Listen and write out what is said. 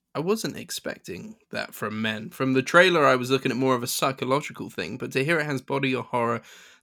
i wasn't expecting that from men from the trailer i was looking at more of a psychological thing but to hear it has body or horror